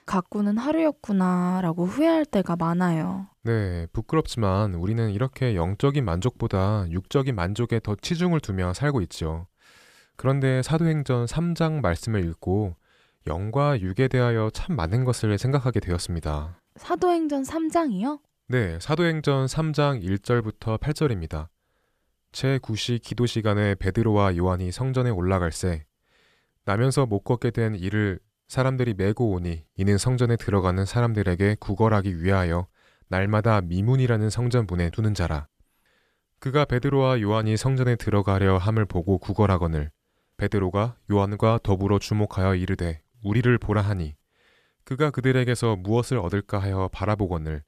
가꾸는 하루였구나 라고 후회할 때가 많아요. 네, 부끄럽지만 우리는 이렇게 0적인 만족보다 6적인 만족에 더 치중을 두며 살고 있죠. 그런데 사도행전 3장 말씀을 읽고 0과 6에 대하여 참 많은 것을 생각하게 되었습니다. 사도행전 3장이요? 네, 사도행전 3장 1절부터 8절입니다. 제 9시 기도 시간에 베드로와 요한이 성전에 올라갈 새 나면서 못 걷게 된 이를 사람들이 메고 오니 이는 성전에 들어가는 사람들에게 구걸하기 위하여 날마다 미문이라는 성전 문에 두는 자라 그가 베드로와 요한이 성전에 들어가려 함을 보고 구걸하거늘 베드로가 요한과 더불어 주목하여 이르되 우리를 보라 하니 그가 그들에게서 무엇을 얻을까 하여 바라보거늘